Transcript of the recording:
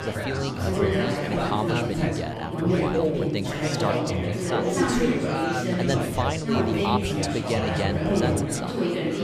the feeling of relief and accomplishment you get after a while, where things start to make sense. And then finally, the option to begin again presents itself